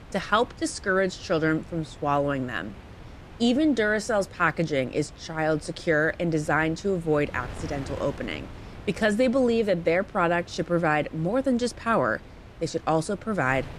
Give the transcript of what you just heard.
to help discourage children from swallowing them. Even Duracell's packaging is child secure and designed to avoid accidental opening because they believe that their product should provide more than just power, they should also provide